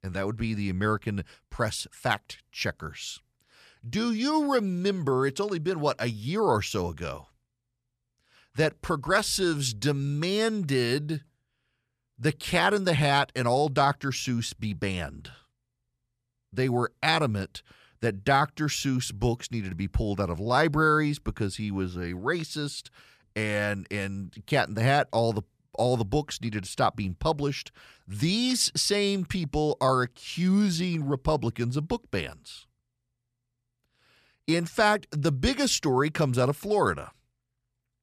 and that would be the American press fact checkers. Do you remember it's only been what a year or so ago that progressives demanded the cat in the hat and all doctor seuss be banned they were adamant that doctor seuss books needed to be pulled out of libraries because he was a racist and and cat in the hat all the all the books needed to stop being published these same people are accusing republicans of book bans In fact, the biggest story comes out of Florida.